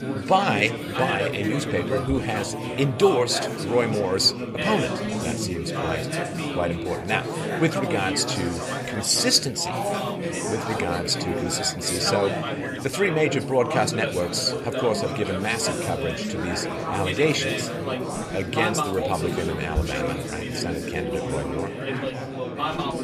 by by a newspaper who has endorsed Roy Moore's opponent. That seems quite quite important now. With regards to. Consistency with regards to consistency. So, the three major broadcast networks, of course, have given massive coverage to these allegations against the Republican in Alabama, right? The Senate candidate, Roy Moore.